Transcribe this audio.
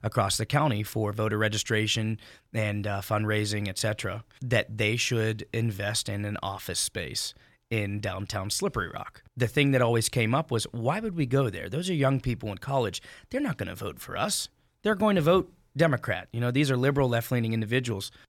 across the county for voter registration and uh, fundraising, et cetera, That they should invest in an office space. In downtown Slippery Rock. The thing that always came up was why would we go there? Those are young people in college. They're not going to vote for us. They're going to vote Democrat. You know, these are liberal, left leaning individuals.